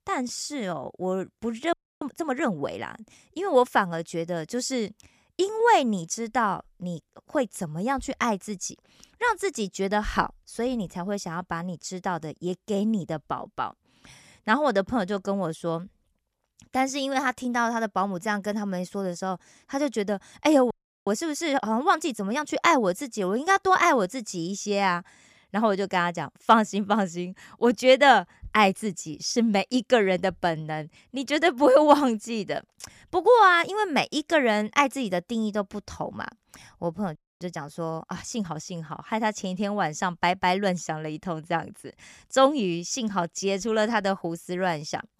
但是哦，我不认这么认为啦，因为我反而觉得，就是因为你知道你会怎么样去爱自己，让自己觉得好，所以你才会想要把你知道的也给你的宝宝。然后我的朋友就跟我说，但是因为他听到他的保姆这样跟他们说的时候，他就觉得，哎呀，我是不是好像忘记怎么样去爱我自己？我应该多爱我自己一些啊。然后我就跟他讲：“放心，放心，我觉得爱自己是每一个人的本能，你绝对不会忘记的。不过啊，因为每一个人爱自己的定义都不同嘛。”我朋友就讲说啊，幸好幸好，害他前一天晚上白白乱想了一通，这样子，终于幸好结出了他的胡思乱想